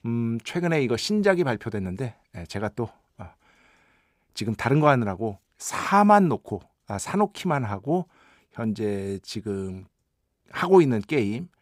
음, 최근에 이거 신작이 발표됐는데 예, 제가 또 아, 지금 다른 거 하느라고 사만 놓고 아, 사놓기만 하고 현재 지금 하고 있는 게임